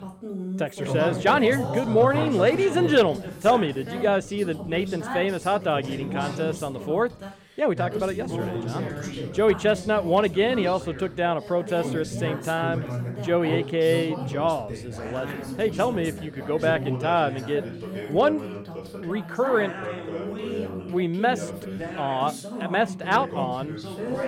Texter says, John here. Good morning, ladies and gentlemen. Tell me, did you guys see the Nathan's famous hot dog eating contest on the 4th? Yeah, we talked about it yesterday, John. Joey Chestnut won again. He also took down a protester at the same time. Joey, a.k.a. Jaws, is a legend. Hey, tell me if you could go back in time and get one recurrent we messed, aw- messed out on